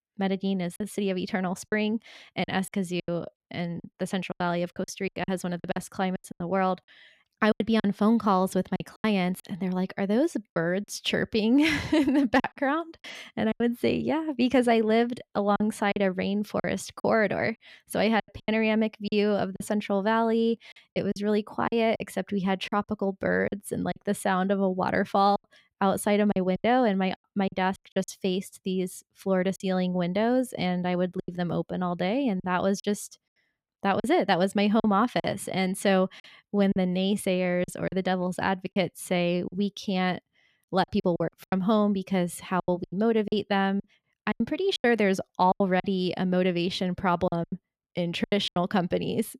Medellin is the city of eternal spring, and Escazú and the Central Valley of Costa Rica has one of the best climates in the world. I would be on phone calls with my clients and they're like are those birds chirping in the background and I would say yeah because I lived alongside a rainforest corridor so I had a panoramic view of the central valley it was really quiet except we had tropical birds and like the sound of a waterfall outside of my window and my my desk just faced these floor to ceiling windows and I would leave them open all day and that was just that was it that was my home office and so when the naysayers or the devil's advocates say we can't let people work from home because how will we motivate them i'm pretty sure there's already a motivation problem in traditional companies